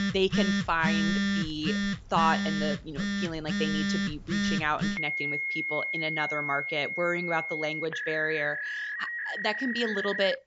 they can find the thought and the, you know, feeling like they need to be reaching out and connecting with people in another market, worrying about the language barrier, that can be a little bit